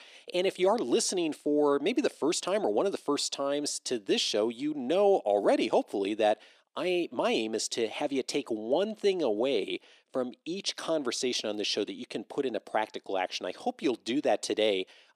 And if you are listening for maybe the first time or one of the first times to this show, you know already, hopefully, that. I, my aim is to have you take one thing away from each conversation on this show that you can put in a practical action. I hope you'll do that today